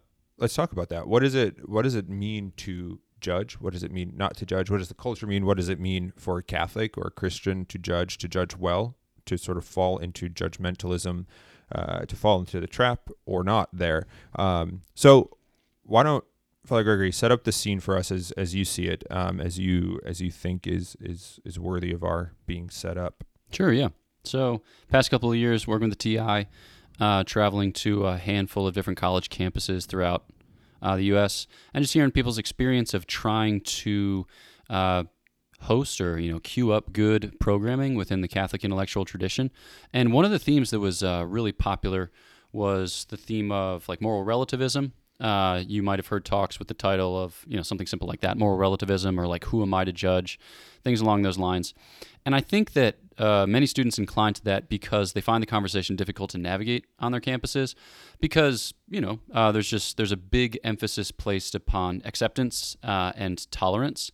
Let's talk about that. What, is it, what does it mean to judge? What does it mean not to judge? What does the culture mean? What does it mean for a Catholic or a Christian to judge, to judge well, to sort of fall into judgmentalism, uh, to fall into the trap or not there? Um, so, why don't Father Gregory set up the scene for us as, as you see it, um, as you as you think is, is, is worthy of our being set up? Sure, yeah. So, past couple of years working with the TI, uh, traveling to a handful of different college campuses throughout. Uh, the U.S. and just hearing people's experience of trying to uh, host or you know queue up good programming within the Catholic intellectual tradition, and one of the themes that was uh, really popular was the theme of like moral relativism. Uh, you might have heard talks with the title of you know something simple like that, moral relativism, or like who am I to judge, things along those lines, and I think that. Uh, many students incline to that because they find the conversation difficult to navigate on their campuses because you know uh, there's just there's a big emphasis placed upon acceptance uh, and tolerance